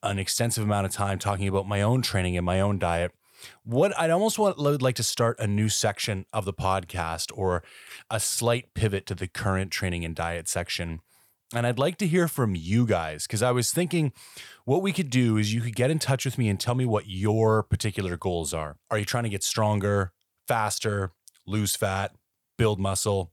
an extensive amount of time talking about my own training and my own diet, what I'd almost want I'd like to start a new section of the podcast or a slight pivot to the current training and diet section. And I'd like to hear from you guys because I was thinking what we could do is you could get in touch with me and tell me what your particular goals are. Are you trying to get stronger, faster, lose fat, build muscle?